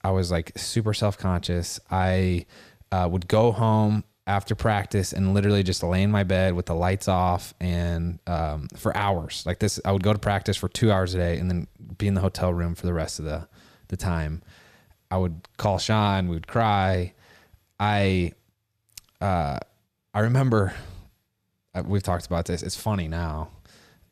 i was like super self-conscious i uh would go home after practice and literally just lay in my bed with the lights off and um for hours like this i would go to practice for 2 hours a day and then be in the hotel room for the rest of the the time I would call Sean, we would cry. I uh I remember we've talked about this, it's funny now,